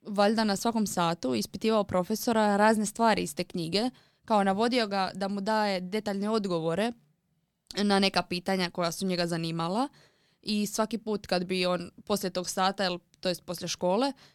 valjda na svakom satu ispitivao profesora razne stvari iz te knjige kao navodio ga da mu daje detaljne odgovore na neka pitanja koja su njega zanimala i svaki put kad bi on poslije tog sata, ili, to jest poslije škole,